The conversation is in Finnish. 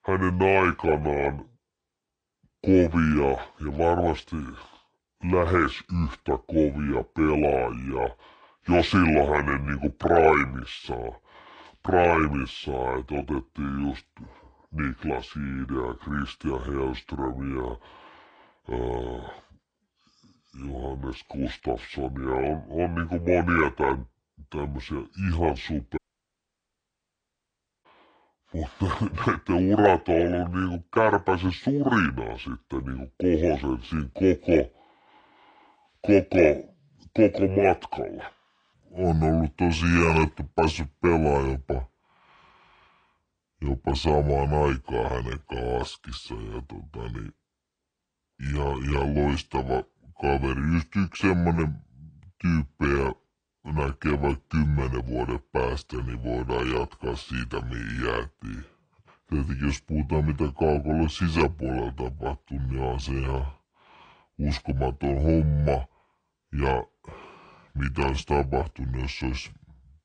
hänen aikanaan kovia ja varmasti lähes yhtä kovia pelaajia jo silloin hänen niinku että otettiin just Niklas J.D. ja Christian Hellström ja Johannes Gustafsson ja on, on niinku monia tämmöisiä ihan supertähtiä, mutta näiden urat on ollut niinku kärpäisen surinaa sitten niinku kohosen siinä koko, koko, koko, matkalla. On ollut tosi hienoa, että on päässyt pelaamaan jopa, jopa samaan aikaan hänen kanssaan ja tota niin ja loistava kaveri. Just yksi semmoinen tyyppi, näkee vaikka kymmenen vuoden päästä, niin voidaan jatkaa siitä, mihin jäätiin. Tietenkin jos puhutaan, mitä kaukolla sisäpuolella tapahtuu, niin on se ihan uskomaton homma. Ja mitä olisi tapahtunut, niin jos olisi